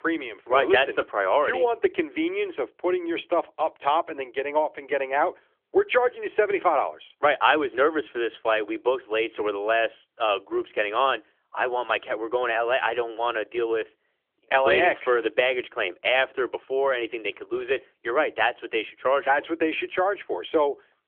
for right Listen, that's the priority you want the convenience of putting your stuff up top and then getting off and getting out we're charging you seventy five dollars. Right, I was nervous for this flight. We booked late, so we're the last uh, groups getting on. I want my cat. We're going to LA. I don't want to deal with LAX for the baggage claim after, before anything. They could lose it. You're right. That's what they should charge. That's for. what they should charge for. So,